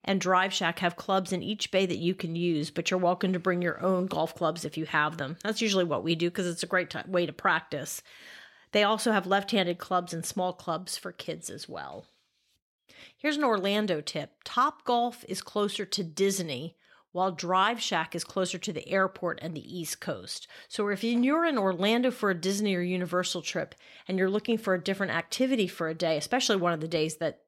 and drive shack have clubs in each bay that you can use but you're welcome to bring your own golf clubs if you have them that's usually what we do because it's a great t- way to practice they also have left-handed clubs and small clubs for kids as well Here's an Orlando tip. Top Golf is closer to Disney, while Drive Shack is closer to the airport and the East Coast. So, if you're in Orlando for a Disney or Universal trip and you're looking for a different activity for a day, especially one of the days that